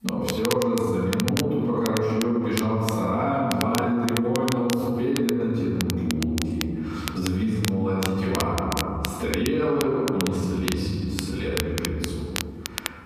Но все же за минуту, пока ручеек бежал к сараям, два или три воина успели натянуть луки. Взвизгнула тетива. Стрелы унеслись вслед беглецу.